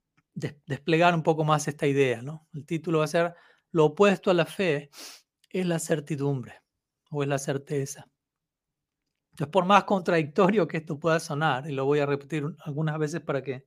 desplegar un poco más esta idea. ¿no? El título va a ser: Lo opuesto a la fe es la certidumbre o es la certeza. Entonces, por más contradictorio que esto pueda sonar y lo voy a repetir algunas veces para que